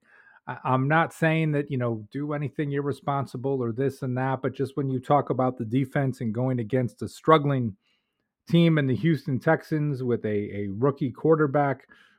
I, I'm not saying that you know do anything irresponsible or this and that, but just when you talk about the defense and going against a struggling team and the Houston Texans with a, a rookie quarterback.